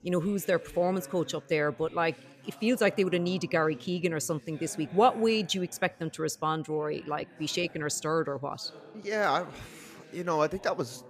you know, who's their performance coach up there, but like it feels like they would need a Gary Keegan or something this week. What way do you expect them to respond, Rory? Like be shaken or stirred or what? Yeah, I, you know, I think that was